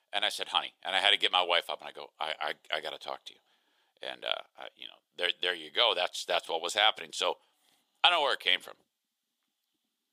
and I said, "Honey," and I had to get my wife up and I go, "I, I, I got to talk to you," and uh, I, you know there there you go. That's that's what was happening. So I don't know where it came from,